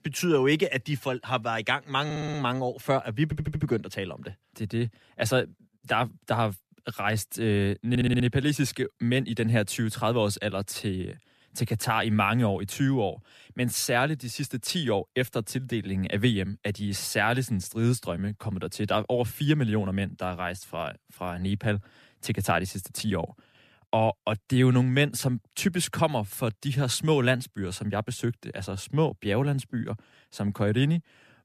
betyder jo ikke, at de folk har været i gang mange, mange år før, at vi er begyndt at tale om det. Det er det. Altså, der, der har rejst øh, nepalesiske mænd i den her 20-30-års alder til, til Katar i mange år, i 20 år. Men særligt de sidste 10 år efter tildelingen af VM, at de i sådan stridestrømme kommer der til. Der er over 4 millioner mænd, der er rejst fra, fra Nepal til Katar de sidste 10 år. Og, og, det er jo nogle mænd, som typisk kommer fra de her små landsbyer, som jeg besøgte, altså små bjerglandsbyer, som i,